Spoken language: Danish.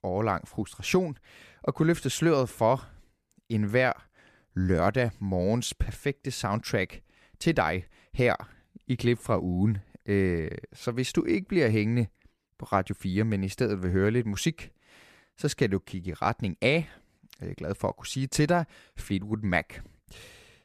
overlang frustration, og kunne løfte sløret for en hver lørdag morgens perfekte soundtrack til dig her i klip fra ugen. Øh, så hvis du ikke bliver hængende på Radio 4, men i stedet vil høre lidt musik, så skal du kigge i retning af, jeg er glad for at kunne sige til dig, Fleetwood Mac.